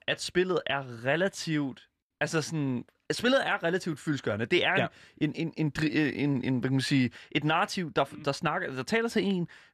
at spillet er relativt Altså spillet er relativt fyldsgørende Det er et narrativ, der, der, snakker, der taler til en,